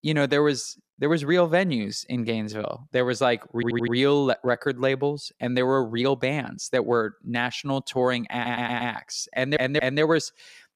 you know there was there was real venues in Gainesville there was like real record labels and there were real bands that were national touring acts and there was